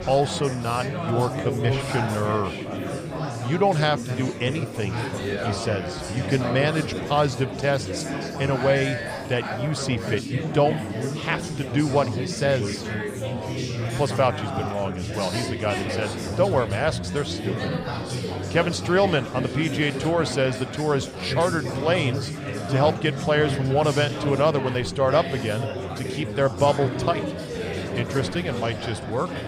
also not your commissioner you don't have to do anything he says you can manage positive tests in a way that you see fit you don't have to do what he says plus Fauci's been wrong as well he's the guy that said don't wear masks they're stupid Kevin Streelman on the PGA Tour says the tour has chartered planes to help get players from one event to another when they start up again to keep their bubble tight. Interesting. It might just work.